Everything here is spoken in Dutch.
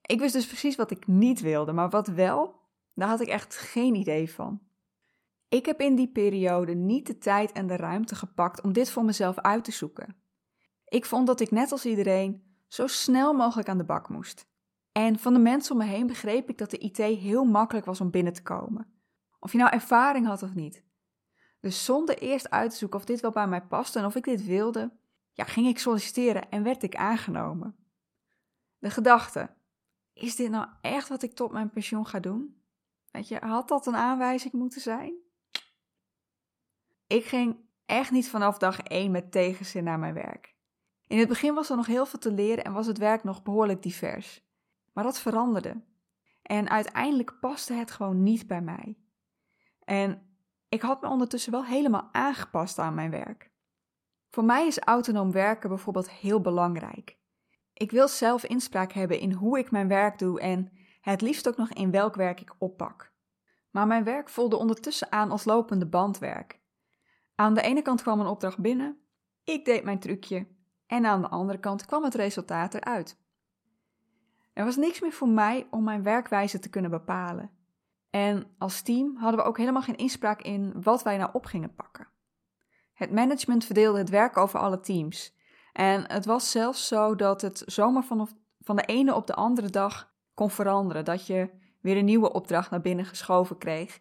ik wist dus precies wat ik niet wilde, maar wat wel, daar had ik echt geen idee van. Ik heb in die periode niet de tijd en de ruimte gepakt om dit voor mezelf uit te zoeken. Ik vond dat ik, net als iedereen, zo snel mogelijk aan de bak moest. En van de mensen om me heen begreep ik dat de IT heel makkelijk was om binnen te komen. Of je nou ervaring had of niet. Dus zonder eerst uit te zoeken of dit wel bij mij paste en of ik dit wilde, ja, ging ik solliciteren en werd ik aangenomen. De gedachte: is dit nou echt wat ik tot mijn pensioen ga doen? Weet je, had dat een aanwijzing moeten zijn? Ik ging echt niet vanaf dag 1 met tegenzin naar mijn werk. In het begin was er nog heel veel te leren en was het werk nog behoorlijk divers. Maar dat veranderde. En uiteindelijk paste het gewoon niet bij mij. En ik had me ondertussen wel helemaal aangepast aan mijn werk. Voor mij is autonoom werken bijvoorbeeld heel belangrijk. Ik wil zelf inspraak hebben in hoe ik mijn werk doe en het liefst ook nog in welk werk ik oppak. Maar mijn werk voelde ondertussen aan als lopende bandwerk. Aan de ene kant kwam een opdracht binnen, ik deed mijn trucje en aan de andere kant kwam het resultaat eruit. Er was niks meer voor mij om mijn werkwijze te kunnen bepalen. En als team hadden we ook helemaal geen inspraak in wat wij nou op gingen pakken. Het management verdeelde het werk over alle teams. En het was zelfs zo dat het zomaar van de ene op de andere dag kon veranderen. Dat je weer een nieuwe opdracht naar binnen geschoven kreeg